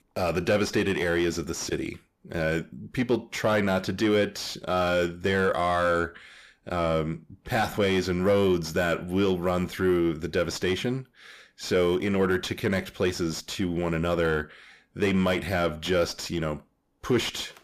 Uh, the devastated areas of the city uh, people try not to do it uh, there are um, pathways and roads that will run through the devastation so in order to connect places to one another they might have just you know pushed